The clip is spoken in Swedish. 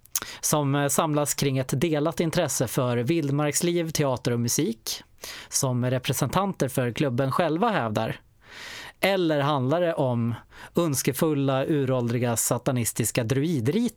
som samlas kring ett delat intresse för vildmarksliv, teater och musik, som representanter för klubben själva hävdar? Eller handlar det om önskefulla, uråldriga, satanistiska